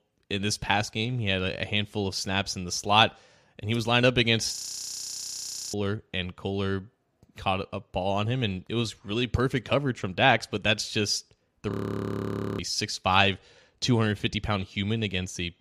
in this past game, he had a handful of snaps in the slot, and he was lined up against Kohler, and Kohler caught a ball on him, and it was really perfect coverage from Dax. But that's just the a 6'5, 250 pound human against a